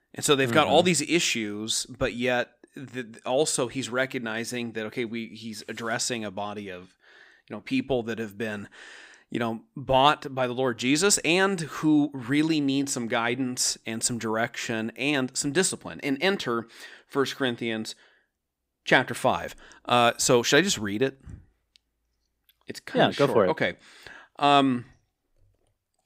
and so they've mm. got all these issues but yet that also he's recognizing that okay we he's addressing a body of you know people that have been you know bought by the lord jesus and who really need some guidance and some direction and some discipline and enter first corinthians chapter five uh so should i just read it it's kind yeah, of short. go for it okay um